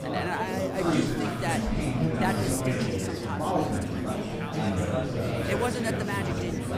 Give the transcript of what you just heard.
and and I, I do think that that distinction sometimes needs to be made. It wasn't that the magic didn't